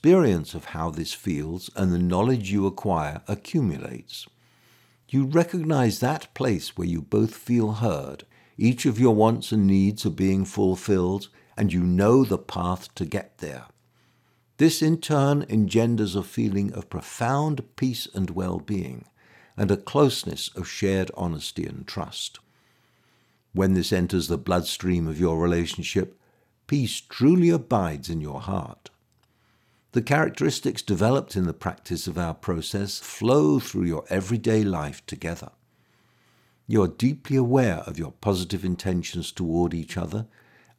of how this feels and the knowledge you acquire accumulates. You recognize that place where you both feel heard, each of your wants and needs are being fulfilled, and you know the path to get there. This in turn engenders a feeling of profound peace and well-being, and a closeness of shared honesty and trust. When this enters the bloodstream of your relationship, peace truly abides in your heart. The characteristics developed in the practice of our process flow through your everyday life together. You are deeply aware of your positive intentions toward each other,